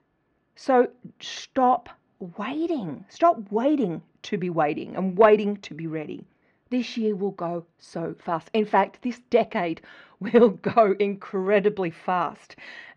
So stop waiting. Stop waiting to be waiting, and waiting to be ready this year will go so fast. in fact, this decade will go incredibly fast.